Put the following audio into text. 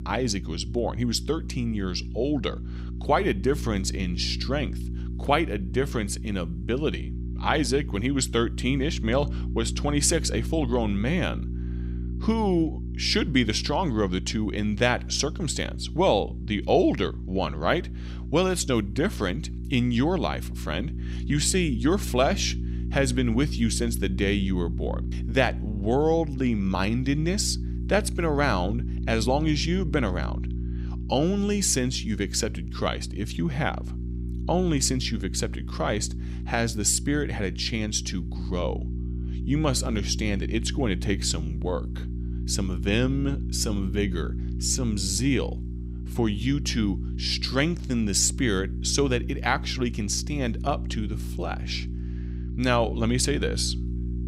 Isaac was born he was 13 years older quite a difference in strength quite a difference in ability Isaac when he was 13 Ishmael was 26 a full grown man who should be the stronger of the two in that circumstance? Well, the older one, right? Well, it's no different in your life, friend. You see, your flesh has been with you since the day you were born. That worldly mindedness, that's been around as long as you've been around. Only since you've accepted Christ, if you have, only since you've accepted Christ has the Spirit had a chance to grow. You must understand that it's going to take some work, some vim, some vigor, some zeal for you to strengthen the spirit so that it actually can stand up to the flesh. Now, let me say this.